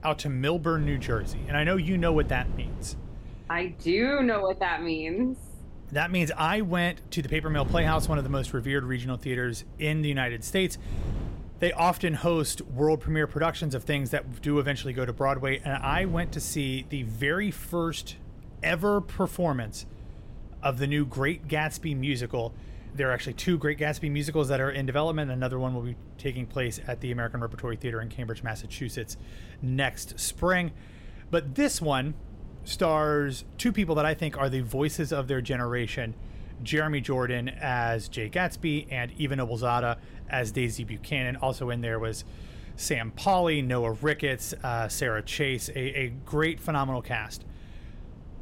Out to Milburn, New Jersey. And I know you know what that means. I do know what that means. That means I went to the Paper Mill Playhouse, one of the most revered regional theaters in the United States. They often host world premiere productions of things that do eventually go to Broadway. And I went to see the very first ever performance of the new Great Gatsby musical. There are actually two Great Gatsby musicals that are in development. Another one will be taking place at the American Repertory Theater in Cambridge, Massachusetts, next spring. But this one stars two people that I think are the voices of their generation: Jeremy Jordan as Jay Gatsby and Eva Noblezada as Daisy Buchanan. Also in there was Sam Polly, Noah Ricketts, uh, Sarah Chase—a a great, phenomenal cast.